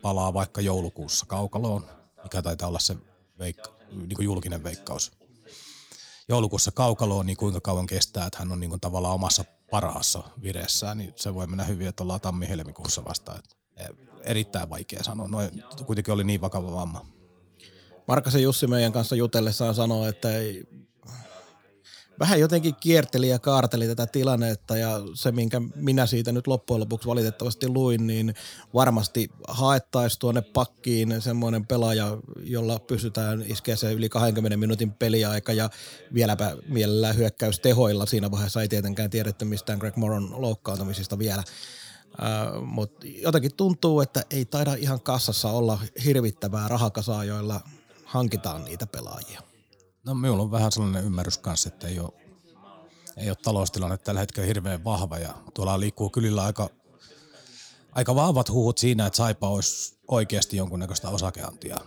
vaikka joulukuussa kaukaloon, mikä taitaa olla se veikka- niin julkinen veikkaus. Joulukuussa kaukaloon, niin kuinka kauan kestää, että hän on niin kuin tavallaan omassa parhaassa vireessä, niin se voi mennä hyvin, että ollaan tammi-helmikuussa vastaan. erittäin vaikea sanoa. Noin kuitenkin oli niin vakava vamma. se Jussi meidän kanssa jutellessaan sanoa, että ei, Vähän jotenkin kierteli ja kaarteli tätä tilannetta ja se, minkä minä siitä nyt loppujen lopuksi valitettavasti luin, niin varmasti haettaisiin tuonne pakkiin semmoinen pelaaja, jolla pysytään iskeä se yli 20 minuutin peliaika ja vieläpä mielellään hyökkäystehoilla. Siinä vaiheessa ei tietenkään tiedetä mistään Greg Moron loukkaantumisista vielä, äh, mutta jotenkin tuntuu, että ei taida ihan kassassa olla hirvittävää rahakasaa, joilla hankitaan niitä pelaajia. No minulla on vähän sellainen ymmärrys kanssa, että ei ole, ei ole taloustilanne tällä hetkellä hirveän vahva. Ja tuolla liikkuu kylillä aika, aika vahvat huhut siinä, että Saipa olisi oikeasti jonkunnäköistä osakeantia